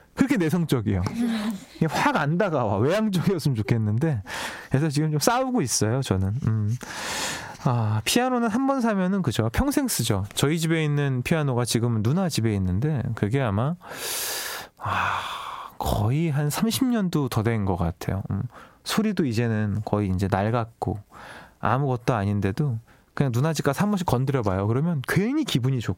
그렇게 내성적이에요. 확 안다가 와 외향적이었으면 좋겠는데 그래서 지금 좀 싸우고 있어요. 저는 음. 아 피아노는 한번 사면은 그죠 평생 쓰죠 저희 집에 있는 피아노가 지금 누나 집에 있는데 그게 아마 아, 거의 한 30년도 더된것 같아요 음, 소리도 이제는 거의 이제 낡았고 아무것도 아닌데도 그냥 누나 집 가서 한 번씩 건드려 봐요 그러면 괜히 기분이